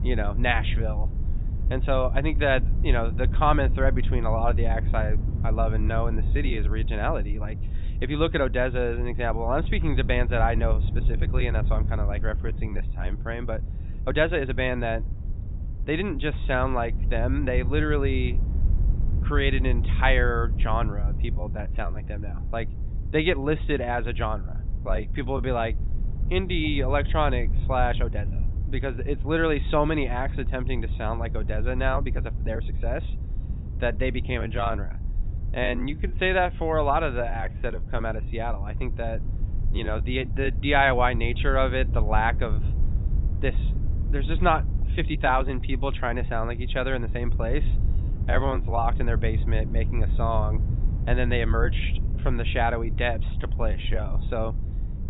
you know, Nashville. And so I think that, you know, the common thread between a lot of the acts I, I love and know in the city is regionality. Like, if you look at Odessa as an example, I'm speaking to bands that I know specifically, and that's why I'm kind of like referencing this time frame. But Odessa is a band that they didn't just sound like them, they literally create an entire genre of people that sound like them now. Like they get listed as a genre. Like people would be like indie electronic slash Odessa because it's literally so many acts attempting to sound like Odessa now because of their success that they became a genre. And you could say that for a lot of the acts that have come out of Seattle. I think that, you know, the, the DIY nature of it, the lack of this, there's just not 50,000 people trying to sound like each other in the same place everyone's locked in their basement making a song and then they emerged from the shadowy depths to play a show so